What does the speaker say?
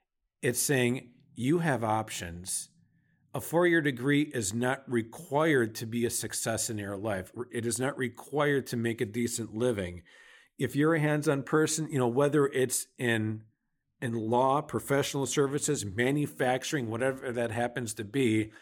It's saying you have options. A four year degree is not required to be a success in your life. It is not required to make a decent living. If you're a hands on person, you know, whether it's in, in law, professional services, manufacturing, whatever that happens to be,